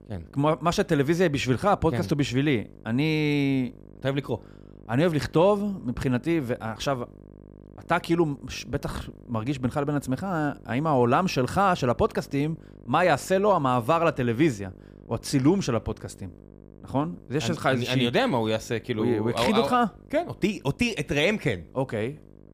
כן. כמו מה שטלוויזיה בשבילך, הפודקאסט כן. הוא בשבילי. אני... אתה אוהב לקרוא. אני אוהב לכתוב, מבחינתי, ועכשיו, אתה כאילו בטח מרגיש בינך לבין עצמך, האם העולם שלך, של הפודקאסטים, מה יעשה לו המעבר לטלוויזיה, או הצילום של הפודקאסטים, נכון? אז יש איזושהי... אני יודע מה הוא יעשה, כאילו... הוא, הוא, הוא יכחיד أو... אותך? כן, אותי, אותי, את ראם כן. אוקיי,